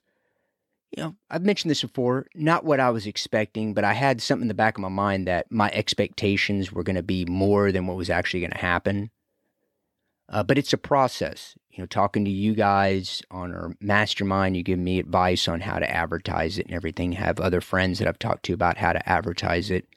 you know, I've mentioned this before. Not what I was expecting, but I had something in the back of my mind that my expectations were going to be more than what was actually going to happen. Uh, but it's a process, you know. Talking to you guys on our mastermind, you give me advice on how to advertise it and everything. I have other friends that I've talked to about how to advertise it,